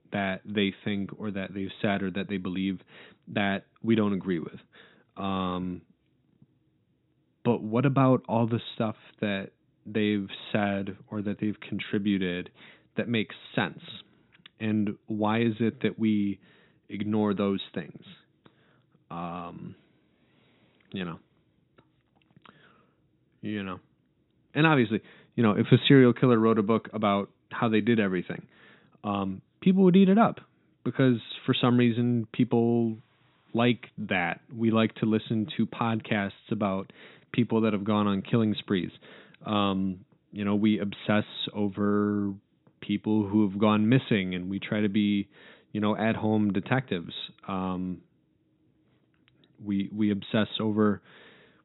that they think or that they've said or that they believe that we don't agree with. Um, but what about all the stuff that they've said or that they've contributed that makes sense? And why is it that we ignore those things? Um, you know? You know? And obviously, you know, if a serial killer wrote a book about how they did everything, um, people would eat it up because for some reason, people like that we like to listen to podcasts about people that have gone on killing sprees um, you know we obsess over people who have gone missing and we try to be you know at home detectives um, we we obsess over